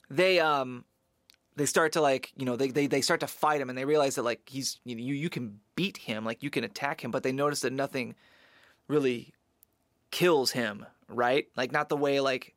they um they start to like you know they they they start to fight him, and they realize that like he's you know, you you can beat him, like you can attack him, but they notice that nothing really kills him, right? Like not the way like